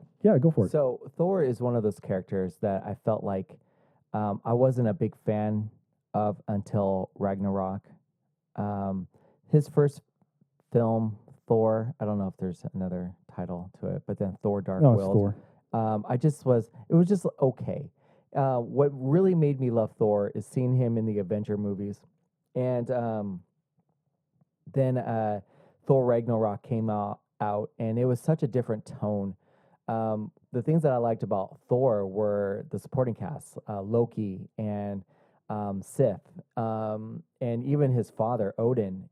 Yeah, go for it. So Thor is one of those characters that I felt like um, I wasn't a big fan of until Ragnarok. Um, his first film, Thor. I don't know if there's another title to it, but then Thor: Dark World. No, um, I just was. It was just okay. Uh, what really made me love Thor is seeing him in the Avenger movies, and. Um, then uh, Thor Ragnarok came out, and it was such a different tone. Um, the things that I liked about Thor were the supporting cast, uh, Loki and um, Sif, um, and even his father Odin.